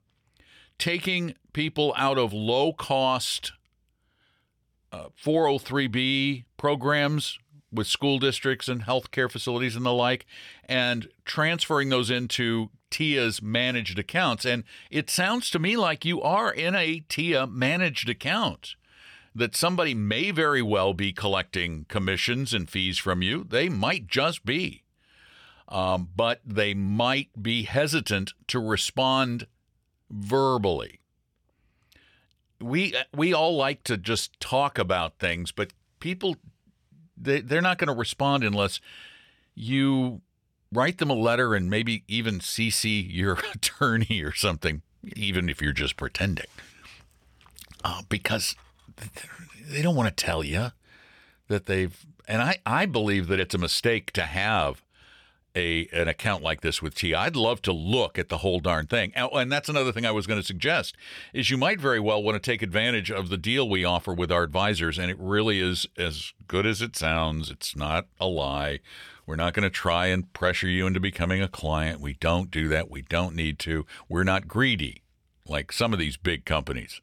taking people out of low-cost – uh, 403B programs with school districts and healthcare facilities and the like, and transferring those into TIA's managed accounts. And it sounds to me like you are in a TIA managed account. That somebody may very well be collecting commissions and fees from you. They might just be, um, but they might be hesitant to respond verbally. We, we all like to just talk about things, but people, they, they're not going to respond unless you write them a letter and maybe even CC your attorney or something, even if you're just pretending. Uh, because they don't want to tell you that they've. And I, I believe that it's a mistake to have. A an account like this with T. I'd love to look at the whole darn thing. And, and that's another thing I was going to suggest is you might very well want to take advantage of the deal we offer with our advisors. And it really is as good as it sounds. It's not a lie. We're not going to try and pressure you into becoming a client. We don't do that. We don't need to. We're not greedy, like some of these big companies